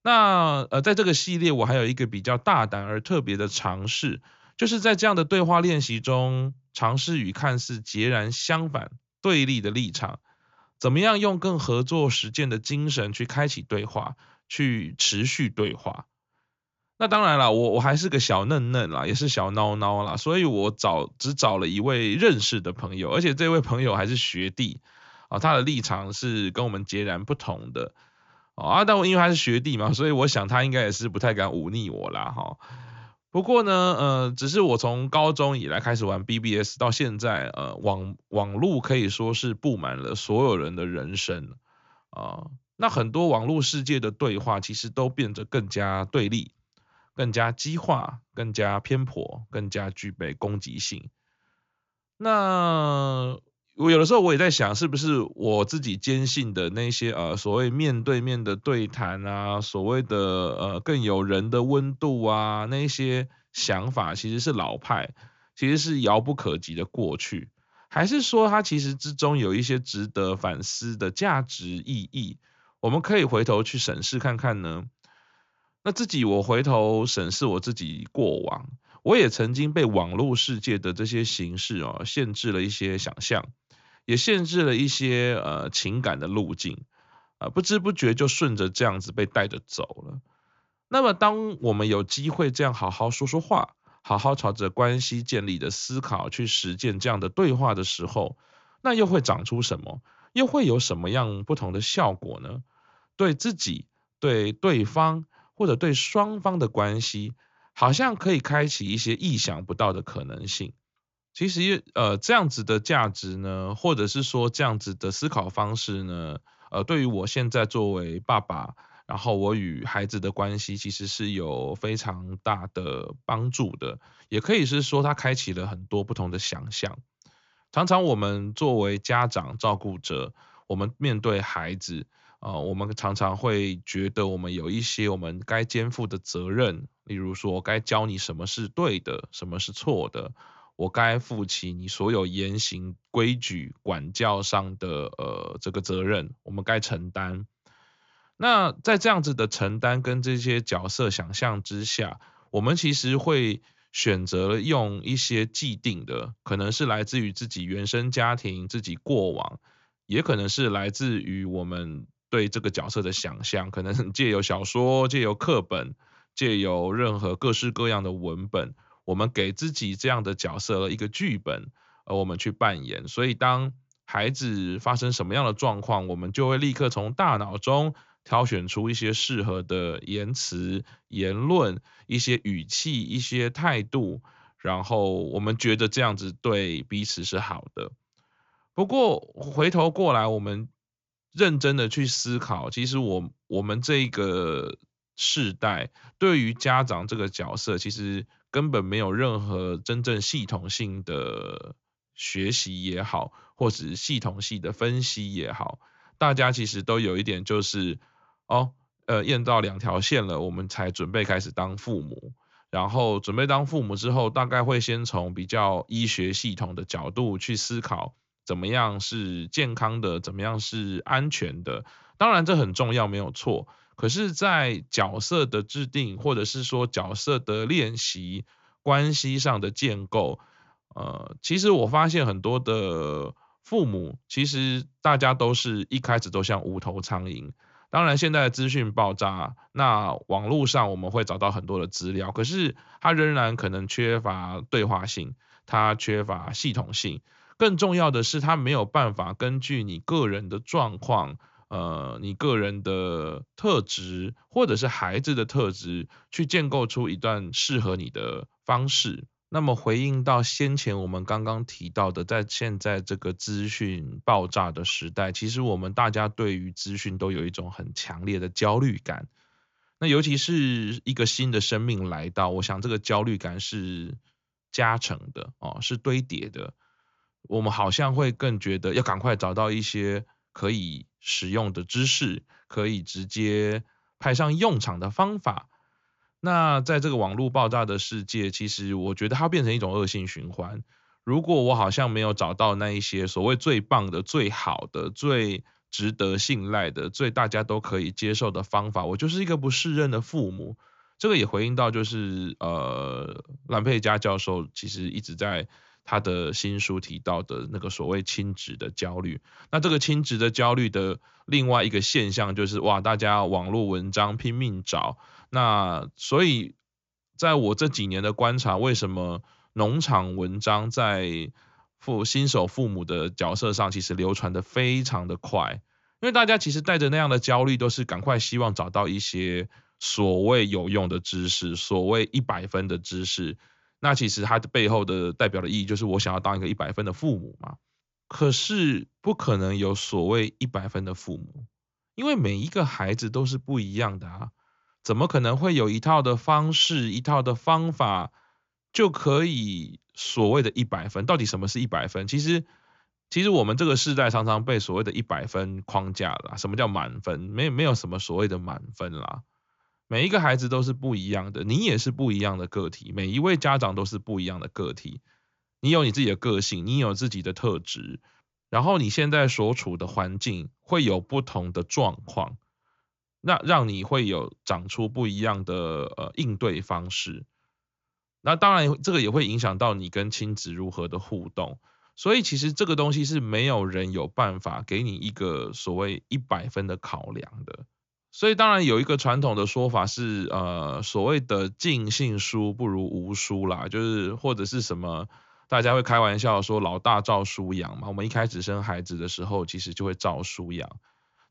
那呃，在这个系列，我还有一个比较大胆而特别的尝试，就是在这样的对话练习中，尝试与看似截然相反对立的立场，怎么样用更合作实践的精神去开启对话，去持续对话。那当然啦，我我还是个小嫩嫩啦，也是小孬孬啦，所以我找只找了一位认识的朋友，而且这位朋友还是学弟啊，他的立场是跟我们截然不同的。啊，但我因为他是学弟嘛，所以我想他应该也是不太敢忤逆我啦。哈。不过呢，呃，只是我从高中以来开始玩 BBS 到现在，呃，网网络可以说是布满了所有人的人生啊、呃。那很多网络世界的对话，其实都变得更加对立、更加激化、更加偏颇、更加具备攻击性。那我有的时候我也在想，是不是我自己坚信的那些呃所谓面对面的对谈啊，所谓的呃更有人的温度啊，那些想法其实是老派，其实是遥不可及的过去，还是说它其实之中有一些值得反思的价值意义？我们可以回头去审视看看呢。那自己我回头审视我自己过往，我也曾经被网络世界的这些形式啊限制了一些想象。也限制了一些呃情感的路径，啊、呃，不知不觉就顺着这样子被带着走了。那么，当我们有机会这样好好说说话，好好朝着关系建立的思考去实践这样的对话的时候，那又会长出什么？又会有什么样不同的效果呢？对自己、对对方或者对双方的关系，好像可以开启一些意想不到的可能性。其实，呃，这样子的价值呢，或者是说这样子的思考方式呢，呃，对于我现在作为爸爸，然后我与孩子的关系，其实是有非常大的帮助的。也可以是说，他开启了很多不同的想象。常常我们作为家长、照顾者，我们面对孩子啊、呃，我们常常会觉得，我们有一些我们该肩负的责任，例如说，该教你什么是对的，什么是错的。我该负起你所有言行规矩管教上的呃这个责任，我们该承担。那在这样子的承担跟这些角色想象之下，我们其实会选择用一些既定的，可能是来自于自己原生家庭、自己过往，也可能是来自于我们对这个角色的想象，可能借由小说、借由课本、借由任何各式各样的文本。我们给自己这样的角色了一个剧本，而我们去扮演。所以，当孩子发生什么样的状况，我们就会立刻从大脑中挑选出一些适合的言辞、言论、一些语气、一些态度，然后我们觉得这样子对彼此是好的。不过，回头过来，我们认真的去思考，其实我我们这个。世代对于家长这个角色，其实根本没有任何真正系统性的学习也好，或是系统性的分析也好，大家其实都有一点，就是哦，呃，验到两条线了，我们才准备开始当父母。然后准备当父母之后，大概会先从比较医学系统的角度去思考，怎么样是健康的，怎么样是安全的。当然，这很重要，没有错。可是，在角色的制定，或者是说角色的练习、关系上的建构，呃，其实我发现很多的父母，其实大家都是一开始都像无头苍蝇。当然，现在资讯爆炸，那网络上我们会找到很多的资料，可是它仍然可能缺乏对话性，它缺乏系统性，更重要的是，它没有办法根据你个人的状况。呃，你个人的特质，或者是孩子的特质，去建构出一段适合你的方式。那么，回应到先前我们刚刚提到的，在现在这个资讯爆炸的时代，其实我们大家对于资讯都有一种很强烈的焦虑感。那尤其是一个新的生命来到，我想这个焦虑感是加成的哦，是堆叠的。我们好像会更觉得要赶快找到一些可以。使用的知识可以直接派上用场的方法。那在这个网络爆炸的世界，其实我觉得它变成一种恶性循环。如果我好像没有找到那一些所谓最棒的、最好的、最值得信赖的、最大家都可以接受的方法，我就是一个不适任的父母。这个也回应到，就是呃，兰佩加教授其实一直在。他的新书提到的那个所谓亲子的焦虑，那这个亲子的焦虑的另外一个现象就是，哇，大家网络文章拼命找。那所以，在我这几年的观察，为什么农场文章在父新手父母的角色上，其实流传的非常的快，因为大家其实带着那样的焦虑，都是赶快希望找到一些所谓有用的知识，所谓一百分的知识。那其实它的背后的代表的意义就是我想要当一个一百分的父母嘛，可是不可能有所谓一百分的父母，因为每一个孩子都是不一样的啊，怎么可能会有一套的方式、一套的方法就可以所谓的一百分？到底什么是一百分？其实，其实我们这个世代常常被所谓的一百分框架了。什么叫满分？没没有什么所谓的满分啦。每一个孩子都是不一样的，你也是不一样的个体。每一位家长都是不一样的个体。你有你自己的个性，你有自己的特质，然后你现在所处的环境会有不同的状况，那让你会有长出不一样的呃应对方式。那当然，这个也会影响到你跟亲子如何的互动。所以，其实这个东西是没有人有办法给你一个所谓一百分的考量的。所以当然有一个传统的说法是，呃，所谓的尽信书不如无书啦，就是或者是什么，大家会开玩笑说老大照书养嘛。我们一开始生孩子的时候，其实就会照书养